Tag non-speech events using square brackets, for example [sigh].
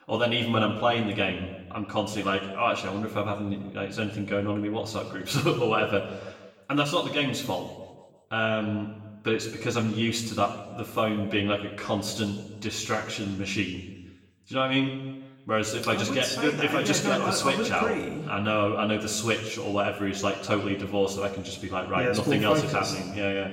or then even when i'm playing the game i'm constantly like oh actually i wonder if i've had any like there's anything going on in my whatsapp groups [laughs] or whatever and that's not the game's fault um but it's because i'm used to that the phone being like a constant distraction machine do you know what i mean Whereas if I just I get if I yeah, just no, get the switch I, I out, agree. I know I know the switch or whatever is like totally divorced, and I can just be like, right, yeah, nothing else focused. is happening. Yeah, yeah,